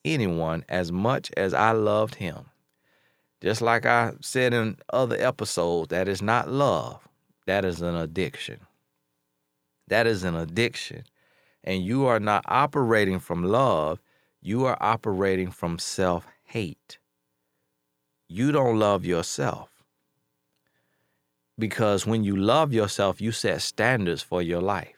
anyone as much as I loved him. Just like I said in other episodes, that is not love. That is an addiction. That is an addiction. And you are not operating from love, you are operating from self hate. You don't love yourself because when you love yourself, you set standards for your